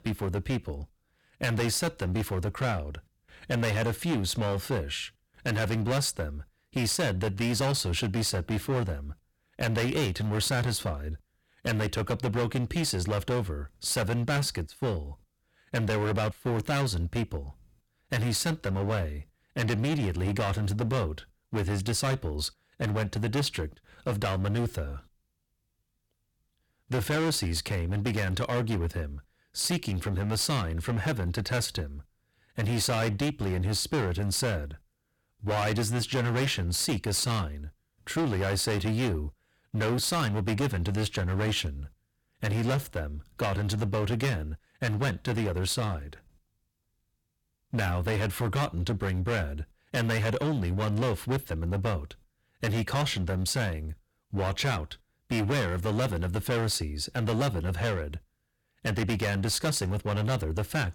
before the people. And they set them before the crowd, and they had a few small fish. And having blessed them, he said that these also should be set before them. And they ate and were satisfied. And they took up the broken pieces left over, seven baskets full. And there were about four thousand people. And he sent them away. And immediately he got into the boat, with his disciples, and went to the district of Dalmanutha. The Pharisees came and began to argue with him, seeking from him a sign from heaven to test him. And he sighed deeply in his spirit and said, Why does this generation seek a sign? Truly I say to you, no sign will be given to this generation. And he left them, got into the boat again, and went to the other side. Now they had forgotten to bring bread, and they had only one loaf with them in the boat. And he cautioned them, saying, Watch out! Beware of the leaven of the Pharisees and the leaven of Herod. And they began discussing with one another the